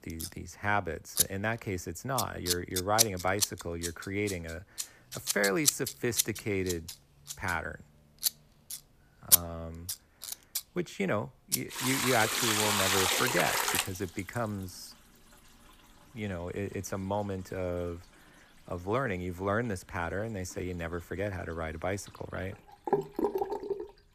these, these habits in that case it's not you're you're riding a bicycle you're creating a a fairly sophisticated pattern um, which you know you you actually will never forget because it becomes you know it, it's a moment of of learning. You've learned this pattern. They say you never forget how to ride a bicycle, right?